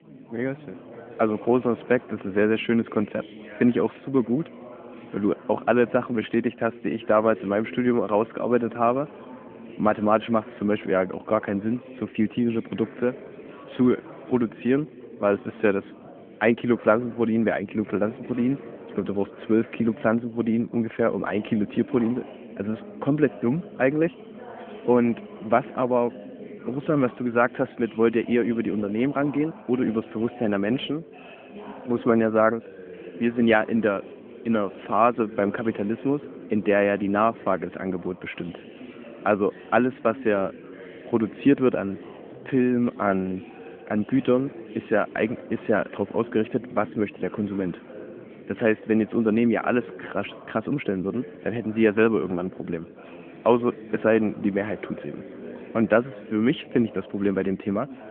Mega schön, also großen Respekt, das ist ein sehr sehr schönes Konzept, finde ich auch super gut, weil du auch alle Sachen bestätigt hast, die ich damals in meinem Studium rausgearbeitet habe. Mathematisch macht es zum Beispiel ja auch gar keinen Sinn, so viel tierische Produkte zu produzieren, weil es ist ja das ein Kilo Pflanzenprotein, wer ein Kilo Pflanzenprotein ich glaube, du brauchst zwölf Kilo Pflanzenprotein ungefähr, um ein Kilo Tierprotein. Also es ist komplett dumm eigentlich. Und was aber, Russland, was du gesagt hast, mit wollte eher über die Unternehmen rangehen oder über das Bewusstsein der Menschen, muss man ja sagen, wir sind ja in der in einer Phase beim Kapitalismus, in der ja die Nachfrage das Angebot bestimmt. Also alles, was ja produziert wird an Filmen, an, an Gütern, ist ja eigentlich, ist ja darauf ausgerichtet, was möchte der Konsument. Das heißt, wenn jetzt Unternehmen ja alles krass, krass umstellen würden, dann hätten sie ja selber irgendwann ein Problem. Außer also es sei denn, die Mehrheit tut es eben. Und das ist für mich, finde ich, das Problem bei dem Thema.